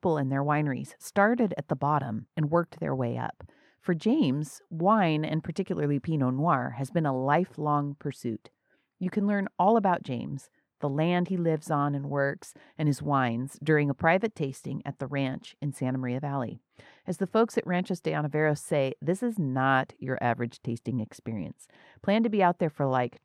and their wineries started at the bottom and worked their way up. For James, wine, and particularly Pinot Noir, has been a lifelong pursuit. You can learn all about James, the land he lives on and works, and his wines during a private tasting at the ranch in Santa Maria Valley. As the folks at Ranchos de Anaveros say, this is not your average tasting experience. Plan to be out there for like